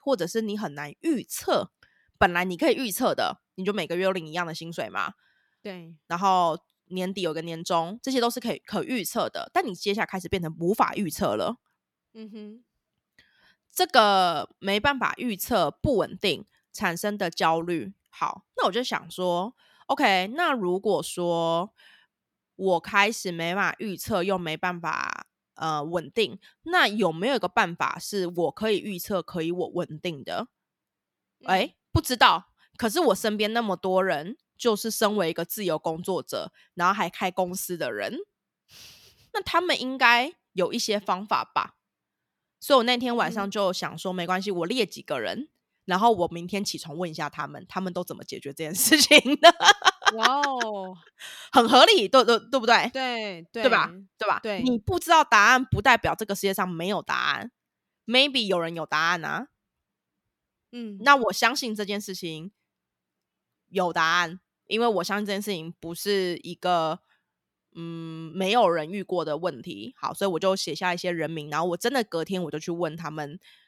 或者是你很难预测。本来你可以预测的，你就每个月领一样的薪水嘛。对，然后年底有个年终，这些都是可以可预测的。但你接下来开始变成无法预测了。嗯哼，这个没办法预测，不稳定产生的焦虑。好，那我就想说，OK，那如果说。我开始没辦法预测，又没办法呃稳定。那有没有一个办法是我可以预测、可以我稳定的？诶、欸，不知道。可是我身边那么多人，就是身为一个自由工作者，然后还开公司的人，那他们应该有一些方法吧？所以我那天晚上就想说，没关系，我列几个人，然后我明天起床问一下他们，他们都怎么解决这件事情的。哦、wow，很合理，对对对，不对？对对，对吧？对吧？对你不知道答案，不代表这个世界上没有答案。Maybe 有人有答案呐、啊。嗯，那我相信这件事情有答案，因为我相信这件事情不是一个嗯没有人遇过的问题。好，所以我就写下一些人名，然后我真的隔天我就去问他们